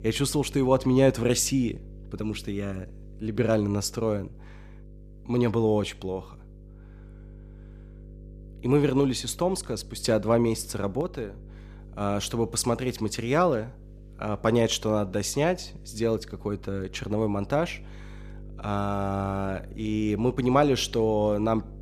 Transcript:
я чувствовал что его отменяют в россии потому что я либерально настроен мне было очень плохо и мы вернулись из Томска спустя два месяца работы, чтобы посмотреть материалы, понять, что надо доснять, сделать какой-то черновой монтаж. И мы понимали, что нам